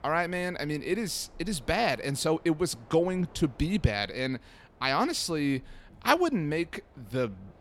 all right, man. I mean, it is it is bad, and so it was going to be bad. And I honestly. I wouldn't make the